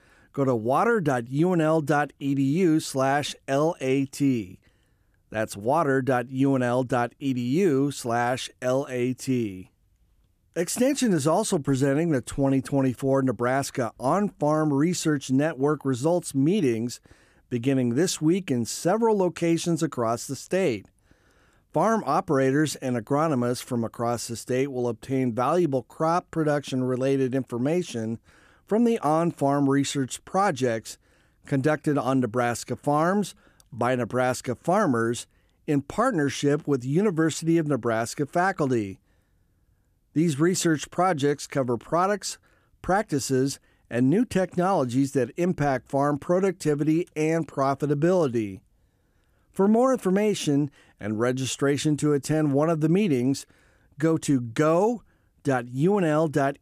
go to water.unl.edu/lat that's water.unl.edu/lat Extension is also presenting the 2024 Nebraska On Farm Research Network results meetings beginning this week in several locations across the state. Farm operators and agronomists from across the state will obtain valuable crop production related information from the on farm research projects conducted on Nebraska farms by Nebraska farmers in partnership with University of Nebraska faculty. These research projects cover products, practices, and new technologies that impact farm productivity and profitability. For more information and registration to attend one of the meetings, go to